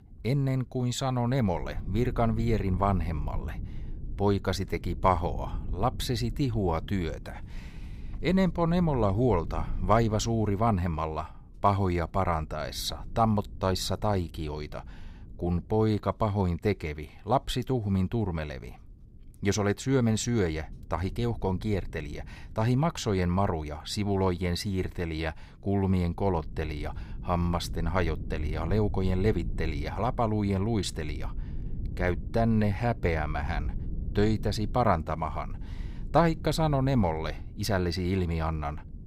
ennen kuin sanon emolle, virkan vierin vanhemmalle. Poikasi teki pahoa, lapsesi tihua työtä. Enempo Nemolla huolta, vaiva suuri vanhemmalla, pahoja parantaessa, tammottaessa taikioita, kun poika pahoin tekevi, lapsi tuhmin turmelevi. Jos olet syömen syöjä, tahi keuhkon kierteliä, tahi maksojen maruja, sivulojen siirteliä, kulmien kolottelia, hammasten hajottelia, leukojen levittelijä, lapalujen luistelia, käy tänne häpeämähän, töitäsi parantamahan. Tahikka sano emolle isällesi ilmi annan.